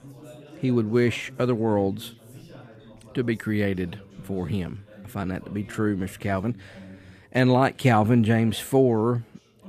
he would wish other worlds to be created for him. I find that to be true, Mr. Calvin. And like Calvin, James 4